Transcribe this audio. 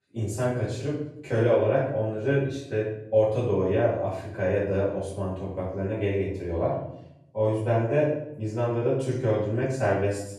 insan kaçırıp köle olarak onları işte Orta Doğu'ya, Afrika'ya da Osmanlı topraklarına geri getiriyorlar. O yüzden de İzlanda'da Türk öldürmek serbest